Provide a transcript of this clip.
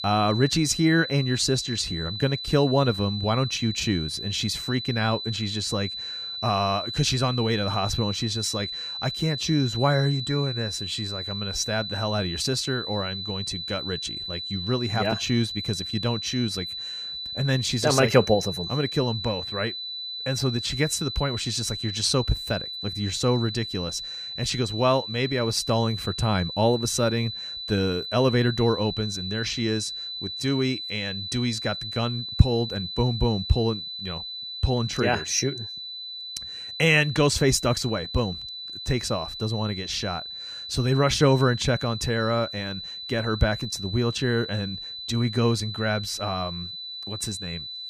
uh, Richie's here, and your sister's here. I am gonna kill one of them. Why don't you choose?" And she's freaking out, and she's just like, "Uh, because she's on the way to the hospital, and she's just like, I can't choose. Why are you doing this?" And she's like, "I am gonna stab the hell out of your sister, or I am going to gut Richie. Like, you really have yeah. to choose because if you don't choose, like, and then she's gonna like, kill both of them. I am gonna kill them both, right?" And so that she gets to the point where she's just like you're just so pathetic like you're so ridiculous and she goes well maybe I was stalling for time all of a sudden the elevator door opens and there she is with Dewey and Dewey's got the gun pulled and boom boom pulling you know pulling trigger yeah, shooting and Ghostface ducks away boom takes off doesn't want to get shot so they rush over and check on Tara and get her back into the wheelchair and Dewey goes and grabs um what's his name